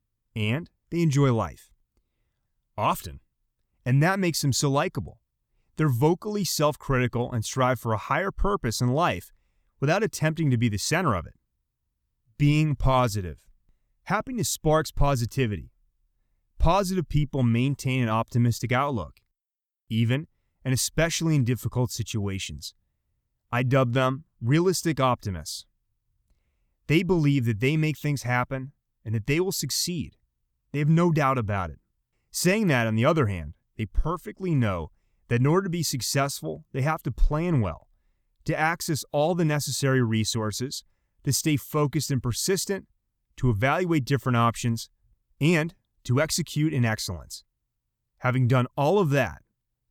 and they enjoy life often and that makes them so likable they're vocally self-critical and strive for a higher purpose in life without attempting to be the center of it being positive happiness sparks positivity positive people maintain an optimistic outlook even and especially in difficult situations. I dub them realistic optimists. They believe that they make things happen and that they will succeed. They have no doubt about it. Saying that, on the other hand, they perfectly know that in order to be successful, they have to plan well, to access all the necessary resources, to stay focused and persistent, to evaluate different options, and to execute in excellence. Having done all of that,